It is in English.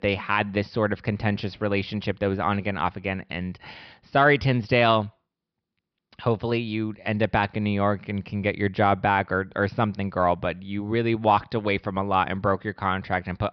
they had this sort of contentious relationship that was on again, off again. And sorry, Tinsdale. Hopefully you end up back in New York and can get your job back or, or something, girl. But you really walked away from a lot and broke your contract and put